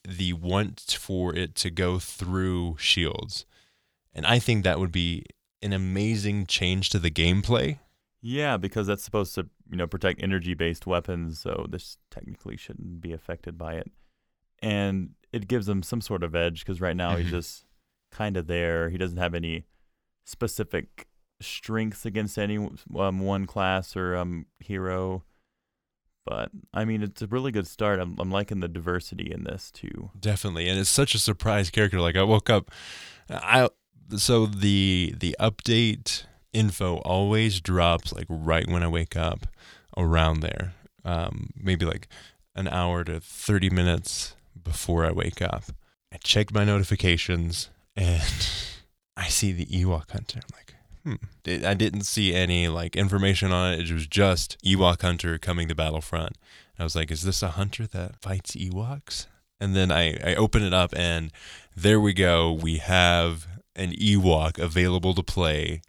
the want for it to go through shields, and I think that would be an amazing change to the gameplay. Yeah, because that's supposed to you know protect energy based weapons, so this technically shouldn't be affected by it, and it gives him some sort of edge because right now mm-hmm. he's just kind of there. He doesn't have any specific strengths against any um, one class or um, hero. But I mean it's a really good start. I'm, I'm liking the diversity in this too. Definitely. And it's such a surprise character. Like I woke up I so the the update info always drops like right when I wake up around there. Um, maybe like an hour to thirty minutes before I wake up. I checked my notifications and I see the Ewok Hunter. I'm like Hmm. I didn't see any, like, information on it. It was just Ewok Hunter coming to Battlefront. And I was like, is this a hunter that fights Ewoks? And then I, I open it up, and there we go. We have an Ewok available to play